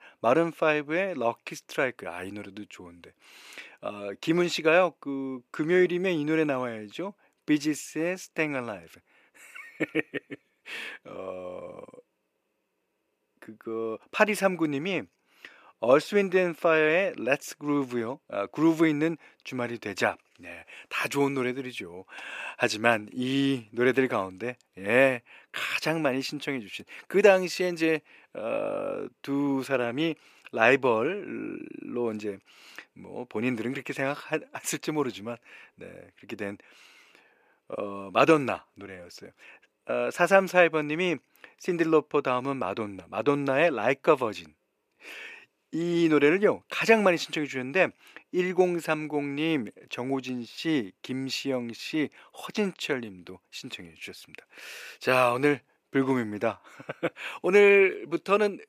마른 5의 럭키 스트라이크 아이노래도 좋은데. 아, 김은 씨가요. 그 금요일 이면이 노래 나와야죠. 비지스의 스탠드 얼라이브. 어 그거 파디삼구 님이 얼스윈앤 파이어의 렛츠 그루브요. 아 그루브 있는 주말이 되자. 네, 다 좋은 노래들이죠. 하지만 이 노래들 가운데 예, 가장 많이 신청해 주신 그 당시에 이제 어, 두 사람이 라이벌로 이제 뭐 본인들은 그렇게 생각했을지 모르지만 네 그렇게 된 어, 마돈나 노래였어요. 사삼사일번님이 어, 신들로퍼 다음은 마돈나, 마돈나의 라이크 like 버진. 이 노래를요, 가장 많이 신청해 주셨는데, 1030님, 정호진씨, 김시영씨, 허진철님도 신청해 주셨습니다. 자, 오늘 불금입니다. 오늘부터는